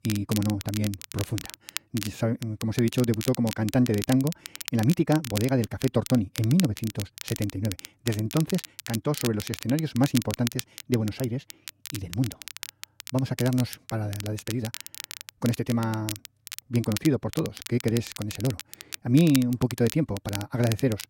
y, como no, también profunda. Como os he dicho, debutó como cantante de tango en la mítica bodega del Café Tortoni en 1979. Desde entonces, Cantó sobre los escenarios más importantes de Buenos Aires y del mundo. Vamos a quedarnos para la despedida con este tema bien conocido por todos: ¿Qué querés con ese loro? A mí, un poquito de tiempo para agradeceros